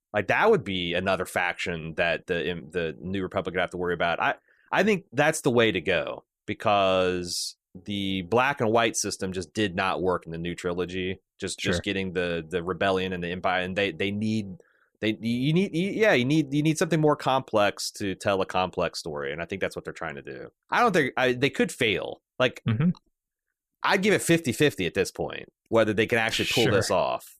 like that would be another faction that the, the new republic would have to worry about i i think that's the way to go because the black and white system just did not work in the new trilogy just sure. just getting the the rebellion and the empire and they they need they you need you, yeah you need you need something more complex to tell a complex story and I think that's what they're trying to do. I don't think I they could fail. Like mm-hmm. I'd give it 50/50 at this point whether they can actually pull sure. this off,